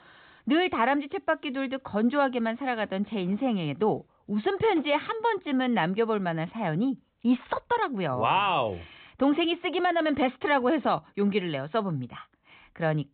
다람쥐 챗바퀴 돌듯 건조하게만 살아가던 제 인생에도 웃음편지에 한 번쯤은 남겨볼 만한 사연이 있었더라고요 와우! 동생이 쓰기만 하면 베스트라고 해서 용기를 내어 써봅니다.